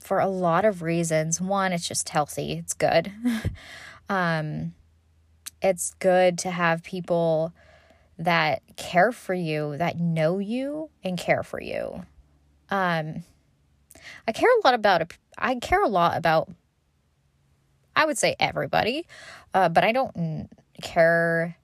for a lot of reasons one it's just healthy it's good um, it's good to have people that care for you that know you and care for you um, i care a lot about a, i care a lot about i would say everybody uh, but i don't n- care